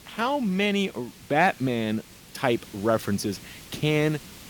How many Batman type references can